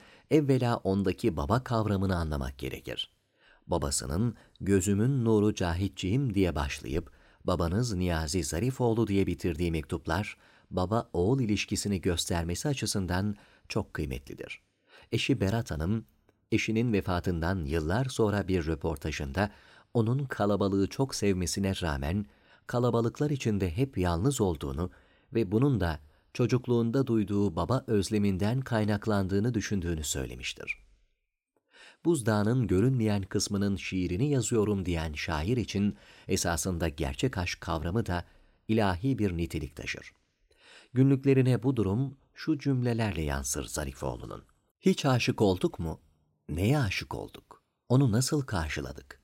evvela ondaki baba kavramını anlamak gerekir. Babasının gözümün nuru cahitçiyim diye başlayıp babanız Niyazi Zarifoğlu diye bitirdiği mektuplar baba-oğul ilişkisini göstermesi açısından çok kıymetlidir. Eşi Berat Hanım, eşinin vefatından yıllar sonra bir röportajında onun kalabalığı çok sevmesine rağmen Kalabalıklar içinde hep yalnız olduğunu ve bunun da çocukluğunda duyduğu baba özleminden kaynaklandığını düşündüğünü söylemiştir. Buzdağının görünmeyen kısmının şiirini yazıyorum diyen şair için esasında gerçek aşk kavramı da ilahi bir nitelik taşır. Günlüklerine bu durum şu cümlelerle yansır Zarifoğlu'nun. Hiç aşık olduk mu? Neye aşık olduk? Onu nasıl karşıladık?